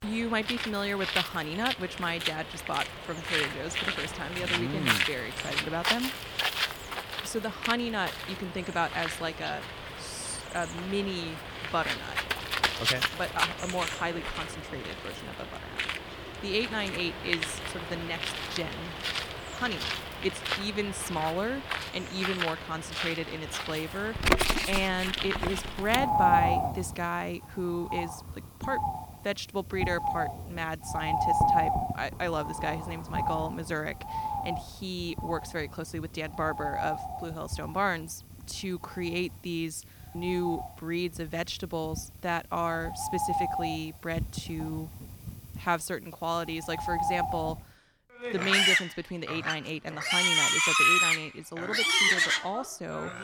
you might be familiar with the honey nut which my dad just bought from trader joe's for the first time the other mm. weekend he was very excited about them so the honey nut you can think about as like a, a mini butternut okay but a, a more highly concentrated version of a butternut the 898 is sort of the next gen honey nut it's even smaller and even more concentrated in its flavor and it was bred by this guy who is like part Vegetable breeder, part mad scientist type. I, I love this guy. His name is Michael Mazurek, and he works very closely with Dan Barber of Blue Hill Stone Barns to create these new breeds of vegetables that are specifically bred to have certain qualities. Like for example, the main difference between the 898 and the Honey Nut is that the 898 is a little bit sweeter, but also